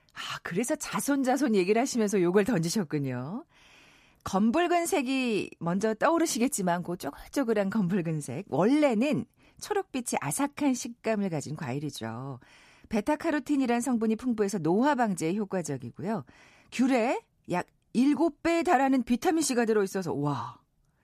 아~ 그래서 자손자손 얘기를 하시면서 요걸 던지셨군요. 검 붉은색이 먼저 떠오르시겠지만, 고쪼그쪼그검 그 붉은색. 원래는 초록빛이 아삭한 식감을 가진 과일이죠. 베타카로틴이라는 성분이 풍부해서 노화방지에 효과적이고요. 귤에 약 7배에 달하는 비타민C가 들어있어서, 와,